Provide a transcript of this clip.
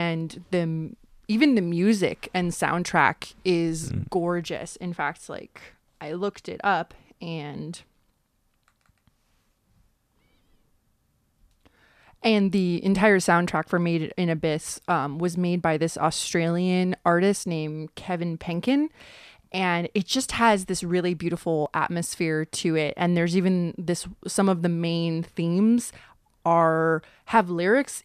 the even the music and soundtrack is mm. gorgeous in fact like i looked it up and and the entire soundtrack for made in abyss um, was made by this australian artist named kevin penkin and it just has this really beautiful atmosphere to it and there's even this some of the main themes are have lyrics